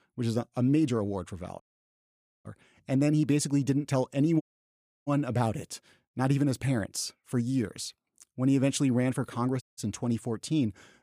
which is a major award for valor. And then he basically didn't tell anyone about it, not even his parents, for years. When he eventually ran for Congress in 2014,